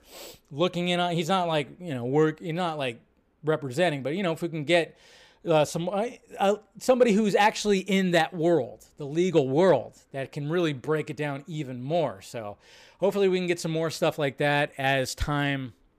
looking in on he's not like you know' work. are not like Representing, but you know, if we can get uh, some uh, somebody who's actually in that world, the legal world, that can really break it down even more. So, hopefully, we can get some more stuff like that as time